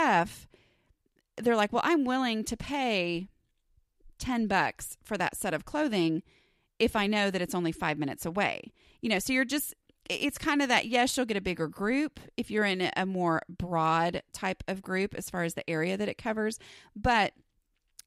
they're like, well, I'm willing to pay. 10 bucks for that set of clothing if i know that it's only 5 minutes away you know so you're just it's kind of that yes you'll get a bigger group if you're in a more broad type of group as far as the area that it covers but